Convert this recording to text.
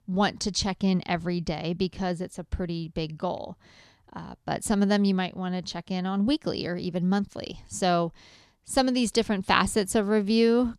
want to check in every day because it's a pretty big goal. Uh, but some of them you might want to check in on weekly or even monthly. So. Some of these different facets of review